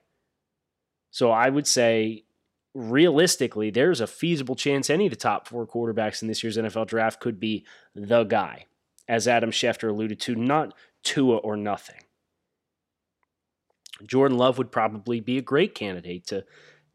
So I would say, realistically, there's a feasible chance any of the top four quarterbacks in this year's NFL draft could be the guy, as Adam Schefter alluded to, not Tua or nothing. Jordan Love would probably be a great candidate to.